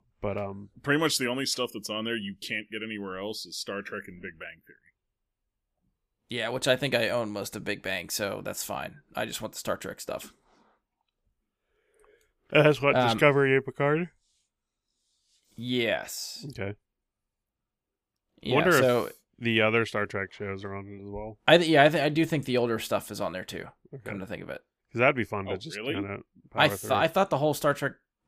but um, pretty much the only stuff that's on there you can't get anywhere else is star trek and big bang theory yeah which i think i own most of big bang so that's fine i just want the star trek stuff That's what discovery um, Picard? yes okay yeah, i wonder so, if the other star trek shows are on there as well I th- yeah i th- I do think the older stuff is on there too okay. come to think of it because that'd be fun oh, to just really? power I, th- through. I thought the whole star trek